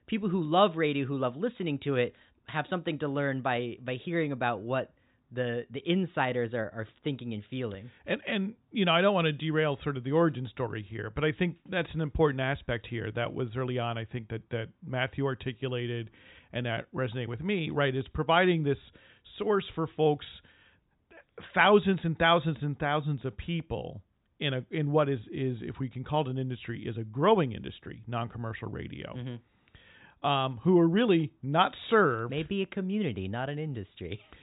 people who love radio, who love listening to it have something to learn by by hearing about what the the insiders are are thinking and feeling. And and you know I don't want to derail sort of the origin story here, but I think that's an important aspect here that was early on I think that that Matthew articulated and that resonated with me right is providing this source for folks thousands and thousands and thousands of people in a in what is is if we can call it an industry is a growing industry non-commercial radio. Mm-hmm. Um, who are really not served maybe a community, not an industry